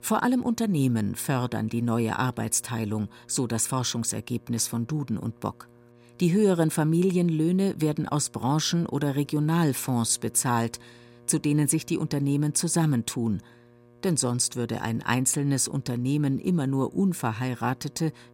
Vor allem Unternehmen fördern die neue Arbeitsteilung, so das Forschungsergebnis von Duden und Bock. Die höheren Familienlöhne werden aus Branchen- oder Regionalfonds bezahlt, zu denen sich die Unternehmen zusammentun. Denn sonst würde ein einzelnes Unternehmen immer nur unverheiratete,